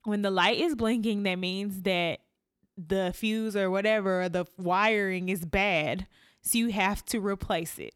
when the light is blinking, that means that the fuse or whatever, or the wiring is bad. So you have to replace it.